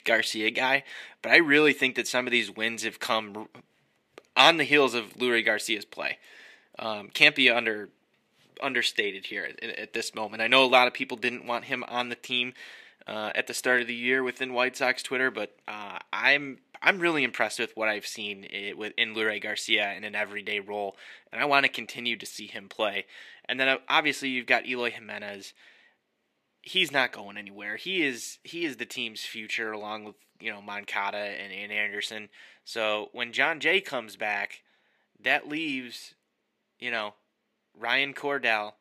Garcia guy, but I really think that some of these wins have come on the heels of Lurie Garcia's play. Um, can't be under, understated here at, at this moment. I know a lot of people didn't want him on the team. Uh, at the start of the year within White Sox Twitter, but uh, I'm I'm really impressed with what I've seen in, in Lure Garcia in an everyday role, and I want to continue to see him play. And then obviously you've got Eloy Jimenez. He's not going anywhere. He is he is the team's future along with you know Moncada and Anderson. So when John Jay comes back, that leaves you know Ryan Cordell,